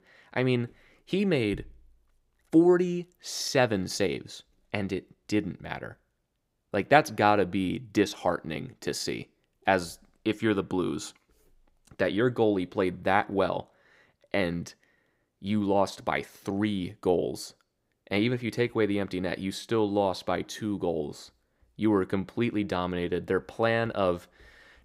I mean, he made 47 saves and it didn't matter. Like, that's got to be disheartening to see, as if you're the Blues, that your goalie played that well and you lost by three goals. And even if you take away the empty net, you still lost by two goals. You were completely dominated. Their plan of.